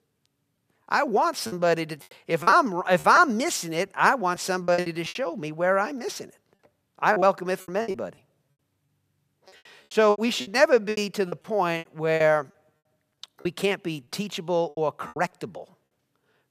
I want somebody to if I'm if I'm missing it, I want somebody to show me where I'm missing it. I welcome it from anybody. So, we should never be to the point where we can't be teachable or correctable.